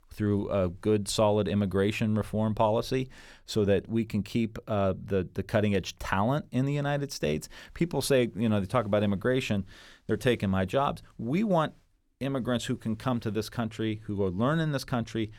through a good, solid immigration reform policy, so that we can keep uh, the the cutting edge talent in the United States. People say, you know, they talk about immigration; they're taking my jobs. We want immigrants who can come to this country, who will learn in this country,